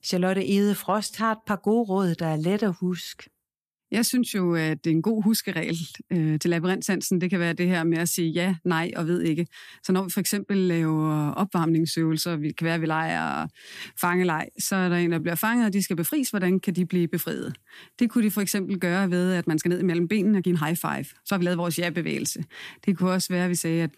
Charlotte Ede Frost har et par gode råd, der er let at huske. Jeg synes jo, at det er en god huskeregel øh, til labyrintsansen. Det kan være det her med at sige ja, nej og ved ikke. Så når vi for eksempel laver opvarmningsøvelser, vi kan være, at vi leger og fange så er der en, der bliver fanget, og de skal befries. Hvordan kan de blive befriet? Det kunne de for eksempel gøre ved, at man skal ned mellem benene og give en high five. Så har vi lavet vores ja-bevægelse. Det kunne også være, at vi sagde, at